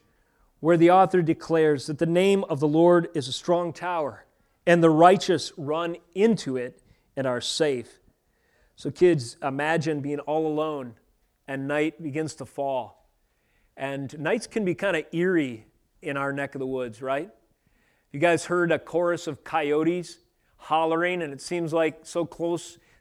where the author declares that the name of the Lord is a strong tower and the righteous run into it and are safe. So, kids, imagine being all alone and night begins to fall. And nights can be kind of eerie in our neck of the woods, right? You guys heard a chorus of coyotes hollering, and it seems like so close.